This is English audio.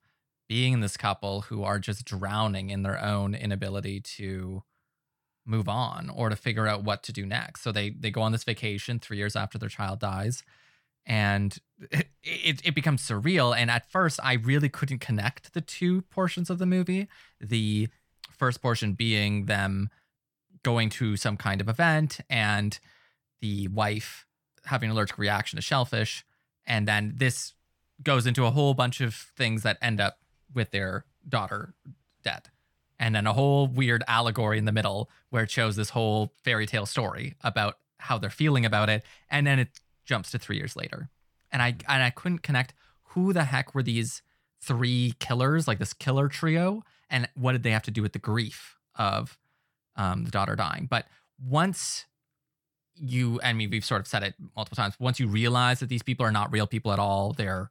being in this couple who are just drowning in their own inability to move on or to figure out what to do next so they they go on this vacation 3 years after their child dies and it, it, it becomes surreal and at first i really couldn't connect the two portions of the movie the first portion being them going to some kind of event and the wife having an allergic reaction to shellfish and then this goes into a whole bunch of things that end up with their daughter dead and then a whole weird allegory in the middle where it shows this whole fairy tale story about how they're feeling about it and then it jumps to 3 years later and i and i couldn't connect who the heck were these 3 killers like this killer trio and what did they have to do with the grief of um, the daughter dying. But once you, I mean, we've sort of said it multiple times, once you realize that these people are not real people at all, they're